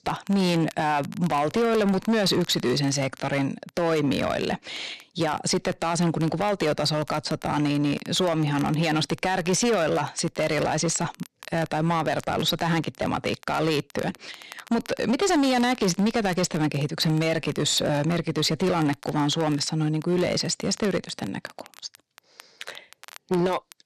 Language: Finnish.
niin valtioille, mutta myös yksityisen sektorin toimijoille. Ja sitten taas, sen, kun niin – valtiotasolla katsotaan, niin Suomihan on hienosti kärkisijoilla sitten erilaisissa – tai maavertailussa tähänkin tematiikkaan liittyen. Mutta miten se Mia näki, mikä tämä kestävän kehityksen merkitys, merkitys, ja tilannekuva on Suomessa noin niin kuin yleisesti ja sitten yritysten näkökulmasta? No